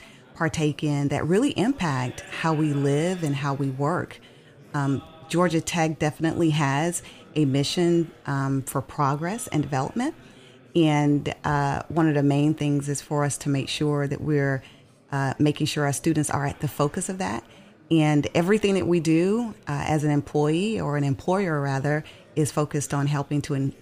partake in that really impact how we live and how we work um Georgia Tech definitely has a mission um, for progress and development. And uh, one of the main things is for us to make sure that we're uh, making sure our students are at the focus of that. And everything that we do uh, as an employee or an employer, rather, is focused on helping to en-